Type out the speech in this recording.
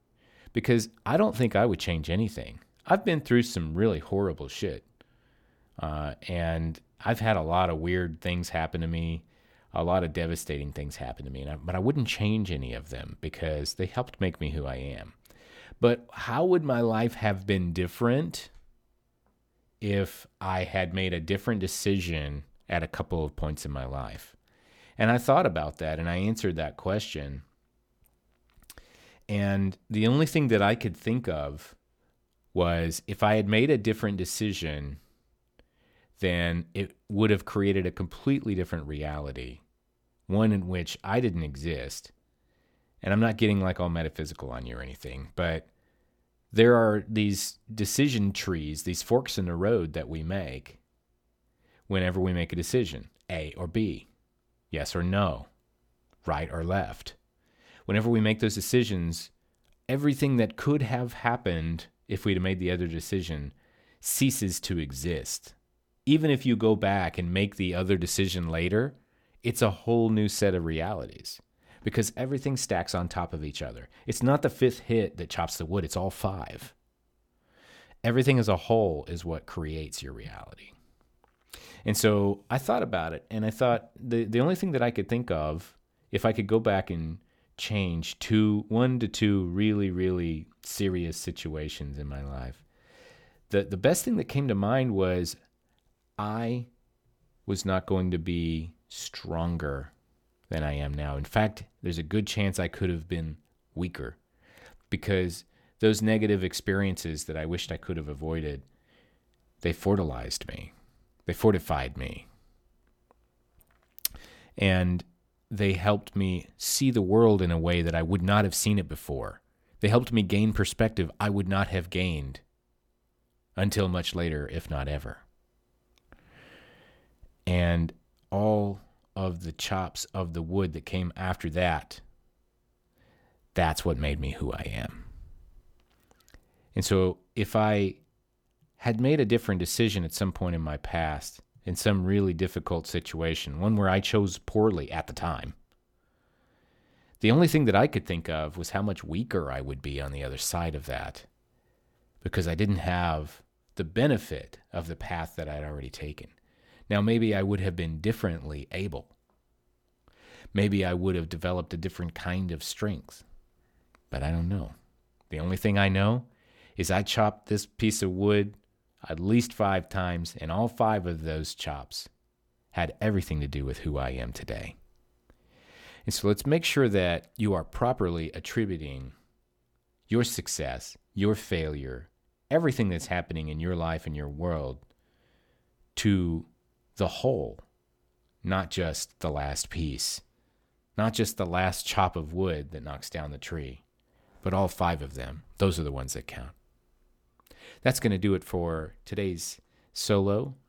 Because I don't think I would change anything. I've been through some really horrible shit, uh, and I've had a lot of weird things happen to me, a lot of devastating things happen to me. And I, but I wouldn't change any of them because they helped make me who I am. But how would my life have been different? If I had made a different decision at a couple of points in my life? And I thought about that and I answered that question. And the only thing that I could think of was if I had made a different decision, then it would have created a completely different reality, one in which I didn't exist. And I'm not getting like all metaphysical on you or anything, but. There are these decision trees, these forks in the road that we make whenever we make a decision, A or B, yes or no, right or left. Whenever we make those decisions, everything that could have happened if we'd have made the other decision ceases to exist. Even if you go back and make the other decision later, it's a whole new set of realities because everything stacks on top of each other it's not the fifth hit that chops the wood it's all five everything as a whole is what creates your reality and so i thought about it and i thought the, the only thing that i could think of if i could go back and change two one to two really really serious situations in my life the, the best thing that came to mind was i was not going to be stronger than I am now. In fact, there's a good chance I could have been weaker because those negative experiences that I wished I could have avoided, they fortified me. They fortified me. And they helped me see the world in a way that I would not have seen it before. They helped me gain perspective I would not have gained until much later, if not ever. And all of the chops of the wood that came after that, that's what made me who I am. And so, if I had made a different decision at some point in my past, in some really difficult situation, one where I chose poorly at the time, the only thing that I could think of was how much weaker I would be on the other side of that because I didn't have the benefit of the path that I'd already taken. Now, maybe I would have been differently able. Maybe I would have developed a different kind of strength, but I don't know. The only thing I know is I chopped this piece of wood at least five times, and all five of those chops had everything to do with who I am today. And so let's make sure that you are properly attributing your success, your failure, everything that's happening in your life and your world to the whole not just the last piece not just the last chop of wood that knocks down the tree but all five of them those are the ones that count that's going to do it for today's solo